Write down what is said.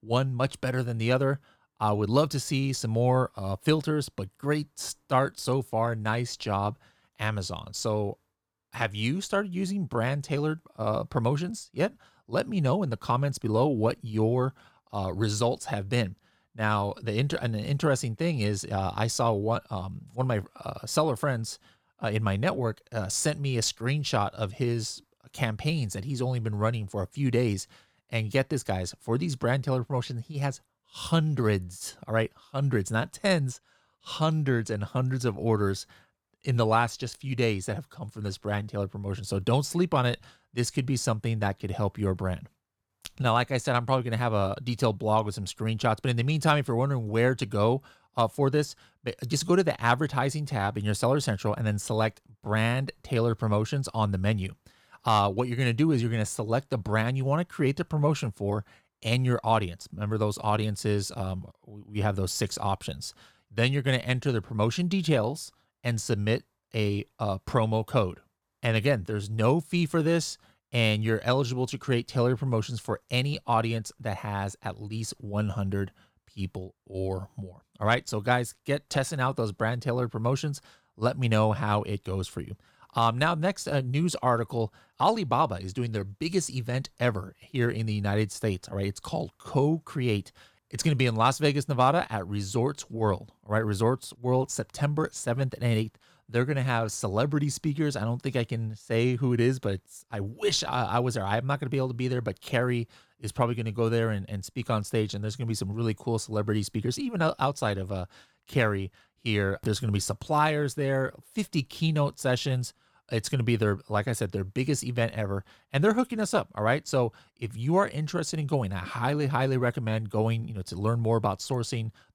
one much better than the other. I would love to see some more uh, filters, but great start so far. Nice job, Amazon. So, have you started using brand tailored uh, promotions yet? Let me know in the comments below what your uh, results have been. Now, the, inter- and the interesting thing is uh, I saw what, um, one of my uh, seller friends uh, in my network uh, sent me a screenshot of his campaigns that he's only been running for a few days and get this guys for these brand tailor promotions he has hundreds all right hundreds not tens hundreds and hundreds of orders in the last just few days that have come from this brand Taylor promotion so don't sleep on it this could be something that could help your brand now like i said i'm probably going to have a detailed blog with some screenshots but in the meantime if you're wondering where to go uh, for this just go to the advertising tab in your seller central and then select brand tailor promotions on the menu uh, what you're going to do is you're going to select the brand you want to create the promotion for and your audience. Remember, those audiences, um, we have those six options. Then you're going to enter the promotion details and submit a, a promo code. And again, there's no fee for this, and you're eligible to create tailored promotions for any audience that has at least 100 people or more. All right. So, guys, get testing out those brand tailored promotions. Let me know how it goes for you. Um, now, next uh, news article. Alibaba is doing their biggest event ever here in the United States. All right. It's called Co Create. It's going to be in Las Vegas, Nevada at Resorts World. All right. Resorts World, September 7th and 8th. They're going to have celebrity speakers. I don't think I can say who it is, but it's, I wish I, I was there. I'm not going to be able to be there, but Carrie is probably going to go there and, and speak on stage. And there's going to be some really cool celebrity speakers, even outside of uh, Carrie here. There's going to be suppliers there, 50 keynote sessions it's going to be their like i said their biggest event ever and they're hooking us up all right so if you are interested in going i highly highly recommend going you know to learn more about sourcing